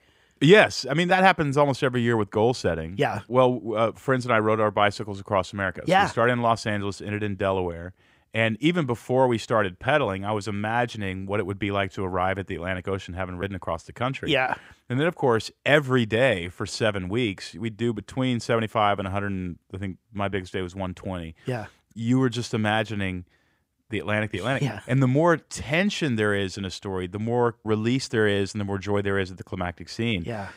Yes. I mean, that happens almost every year with goal setting. Yeah. Well, uh, friends and I rode our bicycles across America. So yeah. We started in Los Angeles, ended in Delaware. And even before we started pedaling, I was imagining what it would be like to arrive at the Atlantic Ocean, having ridden across the country. Yeah. And then, of course, every day for seven weeks, we'd do between 75 and 100. And I think my biggest day was 120. Yeah. You were just imagining. The Atlantic, the Atlantic, yeah. and the more tension there is in a story, the more release there is, and the more joy there is at the climactic scene.